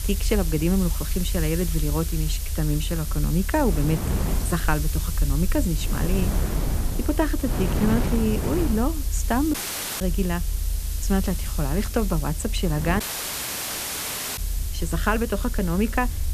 של הבגדים המלוכלכים של הילד ולראות אם יש כתמים של אקונומיקה? הוא באמת זחל בתוך אקונומיקה? זה נשמע לי, היא פותחת את התיק, היא אומרת לי, אוי, לא, סתם בג'יפה הרגילה. זאת אומרת לי, את יכולה לכתוב בוואטסאפ של הגן, שזחל בתוך אקונומיקה